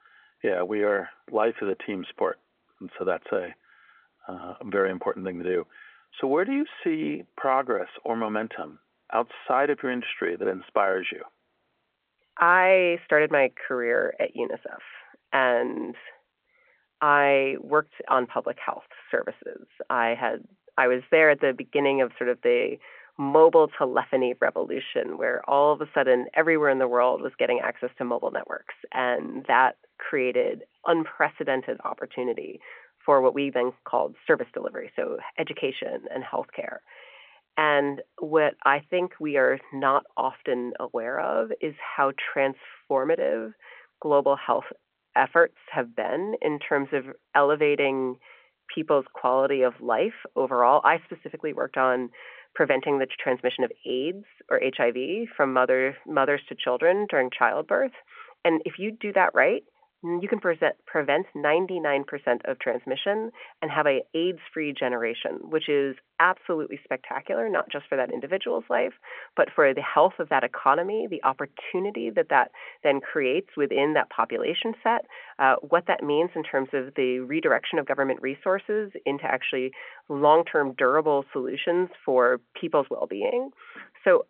yeah we are life is a team sport and so that's a, uh, a very important thing to do so where do you see progress or momentum outside of your industry that inspires you i started my career at unicef and i worked on public health services i had i was there at the beginning of sort of the Mobile telephony revolution, where all of a sudden everywhere in the world was getting access to mobile networks, and that created unprecedented opportunity for what we then called service delivery so, education and healthcare. And what I think we are not often aware of is how transformative global health efforts have been in terms of elevating people's quality of life overall i specifically worked on preventing the transmission of aids or hiv from mother mothers to children during childbirth and if you do that right you can present, prevent 99% of transmission and have a aids-free generation, which is absolutely spectacular, not just for that individual's life, but for the health of that economy, the opportunity that that then creates within that population set, uh, what that means in terms of the redirection of government resources into actually long-term, durable solutions for people's well-being. so